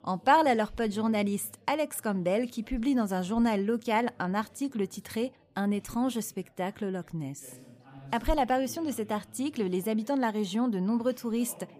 en parle à leur pote journaliste Alex Campbell qui publie dans un journal local un article titré Un étrange spectacle Loch Ness. Après la parution de cet article, les habitants de la région, de nombreux touristes